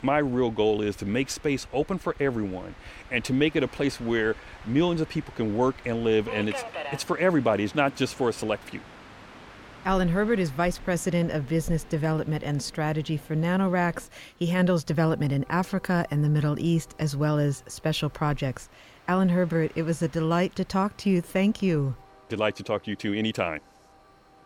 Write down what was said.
my real goal is to make space open for everyone and to make it a place where millions of people can work and live. And it's it's for everybody. It's not just for a select few. Alan Herbert is Vice President of Business Development and Strategy for NanoRacks. He handles development in Africa and the Middle East, as well as special projects. Alan Herbert, it was a delight to talk to you. Thank you. Delight to talk to you, too, anytime.